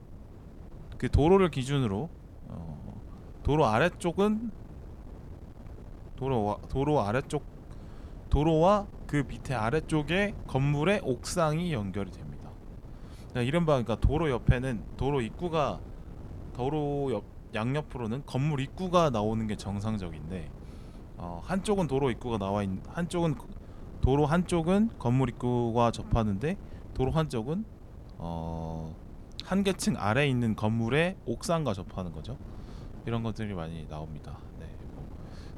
그 도로를 기준으로 어, 도로 아래쪽은 도로와 도로 아래쪽 도로와 그 밑에 아래쪽에 건물의 옥상이 연결이 됩니다. 그러니까 이른바, 그러니까 도로 옆에는 도로 입구가, 도로 양 옆으로는 건물 입구가 나오는 게 정상적인데, 어, 한쪽은 도로 입구가 나와있, 는 한쪽은, 도로 한쪽은 건물 입구가 접하는데, 도로 한쪽은, 어, 한계층 아래에 있는 건물의 옥상과 접하는 거죠. 이런 것들이 많이 나옵니다. 네,